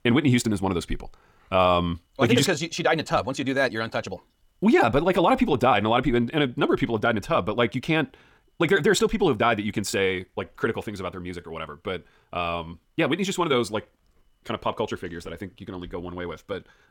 And Whitney Houston is one of those people. Um Well, like, I think you it's cuz she, she died in a tub. Once you do that, you're untouchable. Well, yeah, but like a lot of people have died and a lot of people and, and a number of people have died in a tub, but like you can't like there there are still people who have died that you can say like critical things about their music or whatever, but um yeah, Whitney's just one of those like kind of pop culture figures that I think you can only go one way with, but